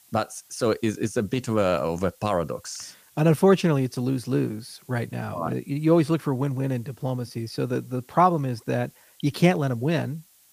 But so it's, it's a bit of a of a paradox. And unfortunately, it's a lose-lose right now. Oh, I... you, you always look for win-win in diplomacy. So the the problem is that you can't let him win.